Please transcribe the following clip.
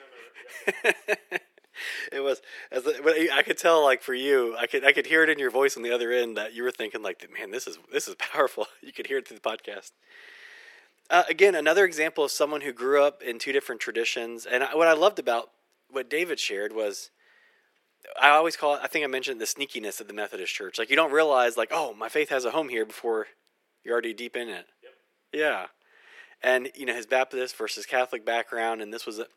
It was as the, I could tell. Like for you, I could I could hear it in your voice on the other end that you were thinking like, "Man, this is this is powerful." You could hear it through the podcast. Uh, again, another example of someone who grew up in two different traditions. And I, what I loved about what David shared was, I always call it, I think I mentioned the sneakiness of the Methodist church. Like you don't realize like, oh, my faith has a home here before you're already deep in it. Yep. Yeah. And, you know, his Baptist versus Catholic background. And this was, a,